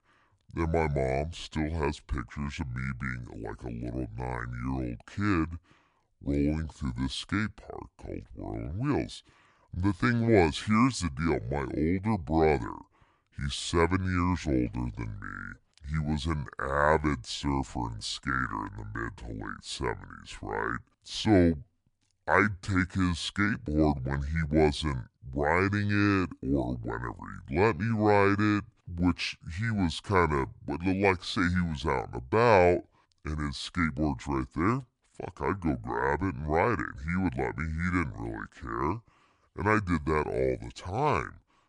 And my mom still has pictures of me being like a little nine-year-old kid rolling through the skate park called Whirl and Wheels. And the thing was, here's the deal: my older brother, he's seven years older than me. He was an avid surfer and skater in the mid to late seventies, right? So. I'd take his skateboard when he wasn't riding it or whenever he'd let me ride it, which he was kind of like, say he was out and about and his skateboard's right there. Fuck, I'd go grab it and ride it. He would let me. He didn't really care. And I did that all the time.